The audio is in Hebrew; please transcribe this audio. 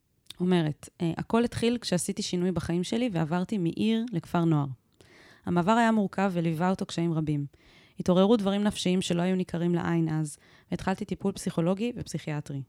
אומרת, הכל התחיל כשעשיתי שינוי בחיים שלי ועברתי מעיר לכפר נוער. המעבר היה מורכב וליווה אותו קשיים רבים. התעוררו דברים נפשיים שלא היו ניכרים לעין אז, והתחלתי טיפול פסיכולוגי ופסיכיאטרי.